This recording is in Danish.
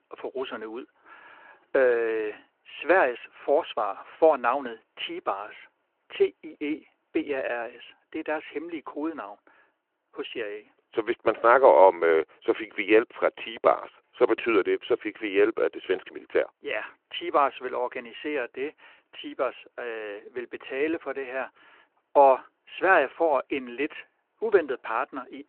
at få russerne ud. Øh, Sveriges forsvar får navnet TIBARS. T-I-E-B-A-R-S. Det er deres hemmelige kodenavn hos CIA. Så hvis man snakker om, så fik vi hjælp fra Tibars, så betyder det, så fik vi hjælp af det svenske militær? Ja, Tibars vil organisere det, Tibars øh, vil betale for det her, og Sverige får en lidt uventet partner i